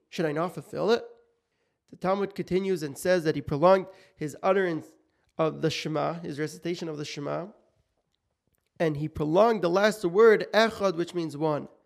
should I not fulfill it? The Talmud continues and says that he prolonged his utterance of the Shema, his recitation of the Shema. And he prolonged the last word, Echad, which means one.